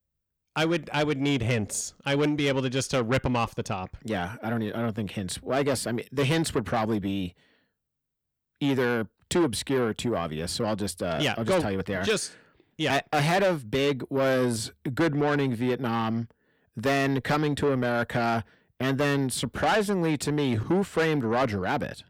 I would. I would need hints. I wouldn't be able to just uh, rip them off the top. Yeah, I don't. Need, I don't think hints. Well, I guess I mean the hints would probably be either. Too obscure or too obvious, so I'll just uh yeah, I'll just go, tell you what they are. Just, yeah. ahead of Big was Good Morning Vietnam, then Coming to America, and then surprisingly to me, Who Framed Roger Rabbit?